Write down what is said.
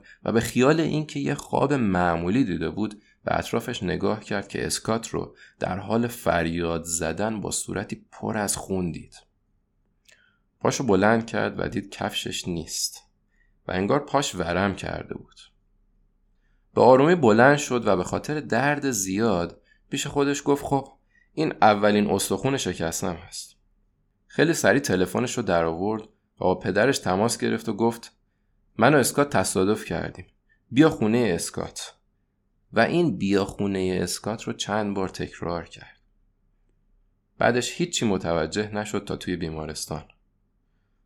و به خیال اینکه یه خواب معمولی دیده بود به اطرافش نگاه کرد که اسکات رو در حال فریاد زدن با صورتی پر از خون دید. پاشو بلند کرد و دید کفشش نیست و انگار پاش ورم کرده بود به آرومی بلند شد و به خاطر درد زیاد پیش خودش گفت خب این اولین استخون شکستم هست خیلی سریع تلفنش رو در آورد و با پدرش تماس گرفت و گفت من و اسکات تصادف کردیم بیا خونه اسکات و این بیا خونه اسکات رو چند بار تکرار کرد بعدش هیچی متوجه نشد تا توی بیمارستان